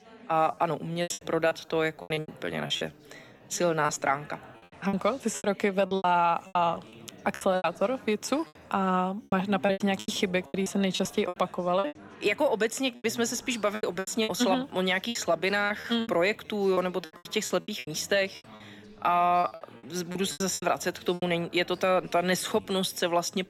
a ano, umět se prodat to jako není úplně naše silná stránka. Hanko, ty jsi roky vedla uh, akcelerátor v a máš naproti nějaký chyby, které se nejčastěji opakovaly? Jako obecně, kdybychom se spíš bavili obecně o, sla- mm-hmm. o nějakých slabinách mm-hmm. projektů nebo takových těch slepých místech, a budu se zase vracet k tomu, je to ta, ta neschopnost se vlastně